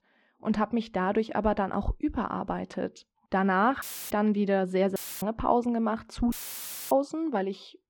und habe mich dadurch aber dann auch überarbeitet. Danach dann wieder sehr, sehr lange Pausen gemacht, zu Pausen, weil ich